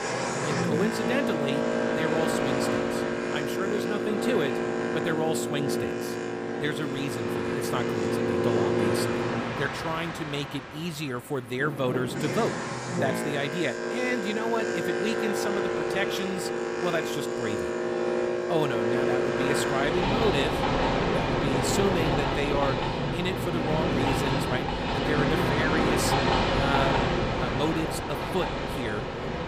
And coincidentally, they're all swing states. I'm sure there's nothing to it. But they're all swing states. There's a reason for that. It's not coincidental, obviously. They're trying to make it easier for their voters to vote. That's the idea. And you know what? If it weakens some of the protections, well, that's just gravy. Oh, no. Now that would be ascribing motive. That would be assuming that they are in it for the wrong reasons, right? That there are nefarious uh, uh, motives afoot here.